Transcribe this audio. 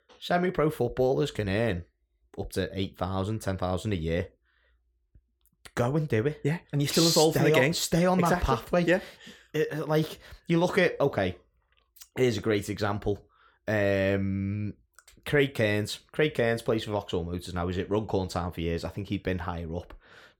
Semi pro footballers can earn up to 8,000, 10,000 a year. Go and do it. Yeah. And you still involved in the game. Stay on that exactly. pathway. Yeah. It, like, you look at, okay. Here's a great example. Um, Craig Cairns. Craig Cairns plays for Vauxhall Motors now. He's at Runcorn Town for years. I think he'd been higher up.